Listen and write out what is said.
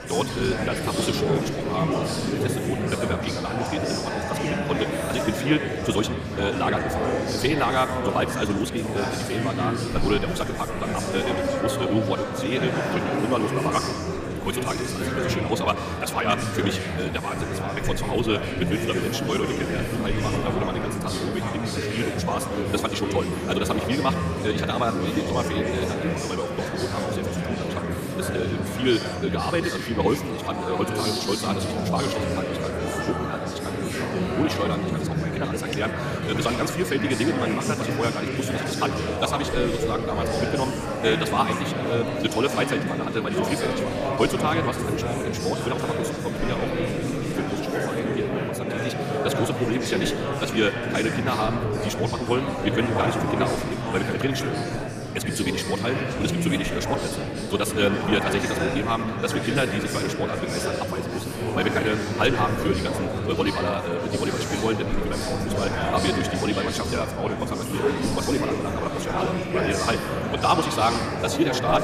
dort äh, einen ganzen Tag Russisch äh, gesprochen haben, äh, sich getestet wurden, im Wettbewerb gegeneinander angetreten sind und man auch was gewinnen konnte. Also ich bin viel zu solchen äh, Lagern gefahren. Äh, Ferienlager, sobald es also losging, äh, die Ferien waren da, dann wurde der Rucksack gepackt und dann ab äh, im, im Bus äh, irgendwo an irgendeinem See äh, in solchen Bungalows oder Baracken. Heutzutage sieht das alles nicht mehr so schön aus, aber das war ja für mich äh, der Wahnsinn. Das war weg von zu Hause, mit wildfremden Menschen, neue Leute kennenlernen, Dummheiten machen. Da wurde man den ganzen Tag mit irgendwelchen Dingen bespielt und bespaßt. Das fand ich schon toll. Also das habe ich viel gemacht. Äh, ich hatte aber in den Sommerferien äh, dann eben, weil wir auf dem Dorf gewohnt haben, auch sehr viel zu tun. Also ich habe das äh, viel gearbeitet, also viel geholfen. Ich kann äh, heutzutage mit Stolz sagen, dass ich äh, Spargel stechen kann, ich kann äh, Gurken ernten, ich kann äh, äh, Honig schleudern, ich kann das auch meinen Kindern alles erklären. Äh, das waren ganz vielfältige Dinge, die man gemacht hat, was ich vorher gar nicht wusste, dass ich das kann. Das habe ich äh, sozusagen damals auch mitgenommen. Das war eigentlich eine tolle Freizeit, die man da hatte, weil die so vielfältig war. Heutzutage, du hast es angesprochen mit dem Sport, ich will darauf aber kurz zurückkommen. Ich bin ja auch für einen großen Sportverein hier in Potsdam tätig. Das große Problem ist ja nicht, dass wir keine Kinder haben, die Sport machen wollen. Wir können gar nicht so viele Kinder aufnehmen, weil wir keine Trainingsstätten haben es gibt zu wenig Sporthallen und es gibt zu wenig äh, Sportplätze so dass ähm, wir tatsächlich das problem haben dass wir kinder die sich für eine sportart begeistern abweisen müssen weil wir keine hallen haben für die ganzen äh, volleyballer äh, die volleyball spielen wollen denn ähnlich wie beim frauenfußball haben wir durch die volleyballmannschaft der frauen in potsdam natürlich auch einen boom was volleyball anbelangt aber da brauchst du ja eine halle oder mehrere hallen und da muss ich sagen dass hier der staat